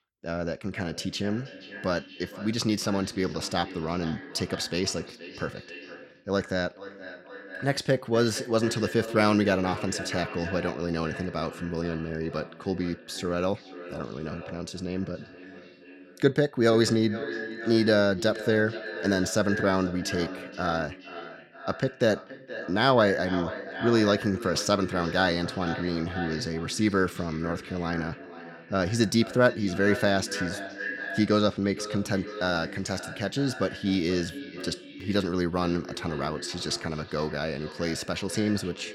uh, that can kind of teach him. But if we just need someone to be able to stop the run and take up space, like perfect. I like that. Next pick was, it wasn't until the fifth round. We got an offensive tackle who I don't really know anything about from William and Mary, but Colby Serretto. I don't really know how to pronounce his name, but good pick. We always need, need a uh, depth there. And then seventh round we take, uh, a pick that now I, I'm really liking for a seventh round guy, Antoine Green, who is a receiver from North Carolina. Uh, he's a deep threat. He's very fast. He's he goes up and makes content uh, contested catches, but he is just he doesn't really run a ton of routes. He's just kind of a go guy, and he plays special teams, which